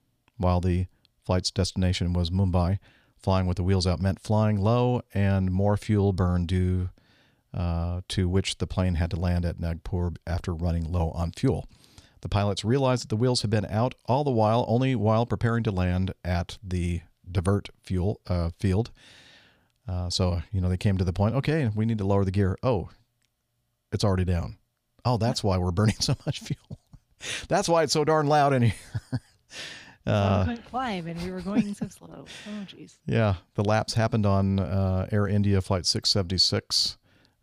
While the flight's destination was Mumbai, flying with the wheels out meant flying low and more fuel burn due uh, to which the plane had to land at Nagpur after running low on fuel. The pilots realized that the wheels had been out all the while, only while preparing to land at the Divert fuel uh, field, uh, so you know they came to the point. Okay, we need to lower the gear. Oh, it's already down. Oh, that's why we're burning so much fuel. That's why it's so darn loud in here. We uh, climb and we were going so slow. Oh, jeez. Yeah, the lapse happened on uh, Air India Flight Six Seventy Six,